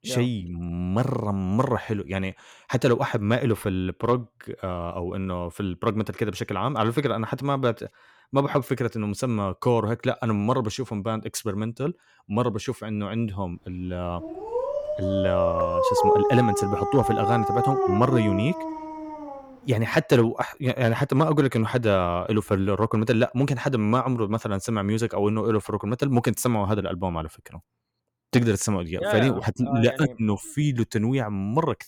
شيء مره مره حلو يعني حتى لو احد ما له في البروج او انه في البروج كذا بشكل عام على فكره انا حتى ما بات... ما بحب فكره انه مسمى كور وهيك لا انا مره بشوفهم باند اكسبيرمنتال مره بشوف انه عندهم ال شو اسمه الالمنتس اللي بيحطوها في الاغاني تبعتهم مره يونيك يعني حتى لو أح... يعني حتى ما اقول لك انه حدا اله في الروك الميتال، لا ممكن حدا ما عمره مثلا سمع ميوزك او انه اله في الروك الميتال، ممكن تسمعوا هذا الالبوم على فكره. تقدر تسمعوا yeah, ياه فعلا يعني... وحت... لانه في له تنويع مره